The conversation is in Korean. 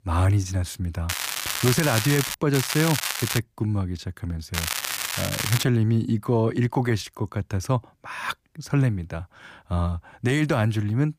많이 지났습니다. 요새 라디오에 푹 빠졌어요. 재택근무하기 시작하면서요. 아, 현철님이 이거 읽고 계실 것 같아서 막. 설입니다아 어, 내일도 안 졸리면